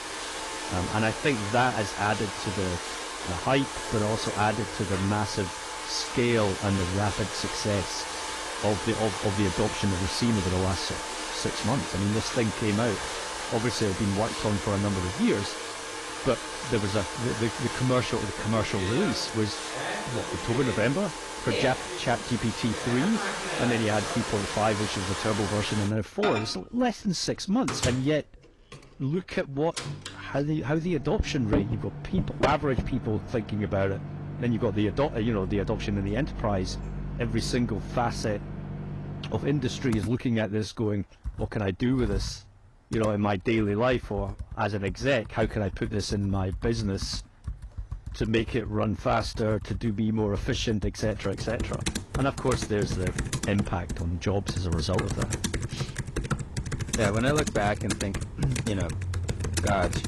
Um, and I think that has added to the the hype, but also added to the massive scale and the rapid success of the of, of the adoption that we've seen over the last sort of six months. I mean, this thing came out obviously it' had been worked on for a number of years but there was a the, the, the commercial the commercial release was what October November for ChatGPT J- chat GPT3 and then you had 3.5 which was the turbo version and now four it's less than six months and yet look at what how the, how the adoption rate you've got people average people thinking about it then you've got the ado- you know the adoption in the enterprise every single facet of Industry is looking at this going what can I do with this? You know, in my daily life, or as an exec, how can I put this in my business to make it run faster, to do be more efficient, etc., cetera, etc.? Cetera. And of course, there's the impact on jobs as a result of that. Yeah, when I look back and think, you know, God,